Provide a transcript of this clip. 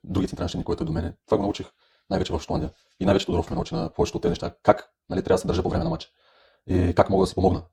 други щитни, които е до мене. Това го научих най-вече в Штоландия. И най-вече Тодоров ме научи на повечето от тези неща. Как нали, трябва да се държа по време на матч. И как мога да си помогна